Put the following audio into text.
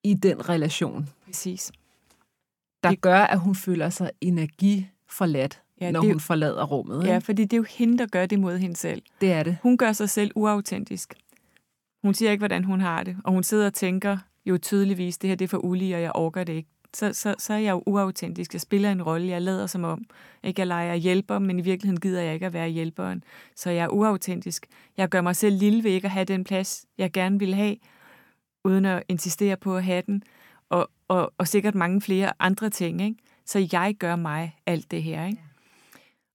i den relation? Præcis. Der det, gør, at hun føler sig energi energiforladt, ja, når det er, hun forlader rummet. Ja, fordi det er jo hende, der gør det mod hende selv. Det er det. Hun gør sig selv uautentisk. Hun siger ikke, hvordan hun har det. Og hun sidder og tænker jo tydeligvis, det her det er for ulige, og jeg orker det ikke. Så, så, så er jeg jo uautentisk. Jeg spiller en rolle, jeg lader som om. Ikke jeg leger og hjælper, men i virkeligheden gider jeg ikke at være hjælperen. Så jeg er uautentisk. Jeg gør mig selv lille ved ikke at have den plads, jeg gerne vil have, uden at insistere på at have den. Og, og, og sikkert mange flere andre ting. Ikke? Så jeg gør mig alt det her. Ikke?